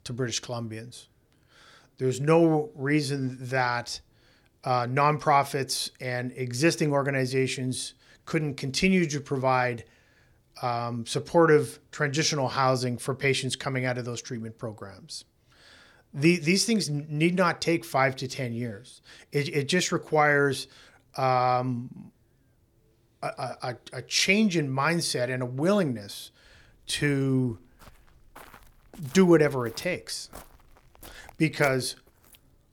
to British Columbians. There's no reason that uh, nonprofits and existing organizations couldn't continue to provide um, supportive transitional housing for patients coming out of those treatment programs. The, these things need not take five to 10 years. It, it just requires um, a, a, a change in mindset and a willingness to do whatever it takes. Because